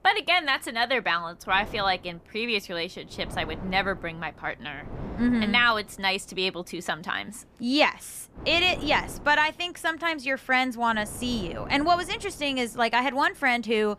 But again, that's another balance where I feel like in previous relationships I would never bring my partner, mm-hmm. and now it's nice to be able to sometimes. Yes, it. it yes, but I think sometimes your friends want to see you. And what was interesting is like I had one friend who.